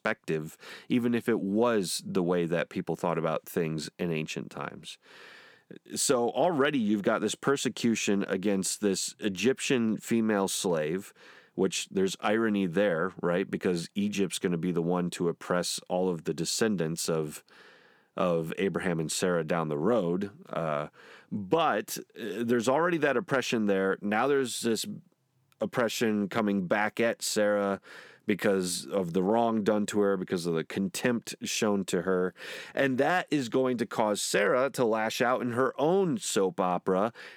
even if it was the way that people thought about things in ancient times. So already you've got this persecution against this Egyptian female slave, which there's irony there, right? Because Egypt's going to be the one to oppress all of the descendants of of Abraham and Sarah down the road. Uh, but there's already that oppression there. Now there's this. Oppression coming back at Sarah because of the wrong done to her, because of the contempt shown to her. And that is going to cause Sarah to lash out in her own soap opera